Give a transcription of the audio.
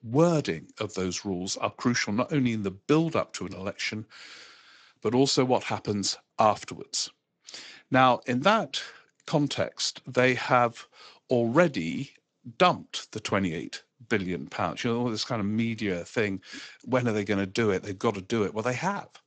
wording of those rules are crucial not only in the build up to an election but also what happens afterwards. Now, in that context, they have already dumped the twenty eight billion pounds. you know all this kind of media thing. when are they going to do it they've got to do it Well they have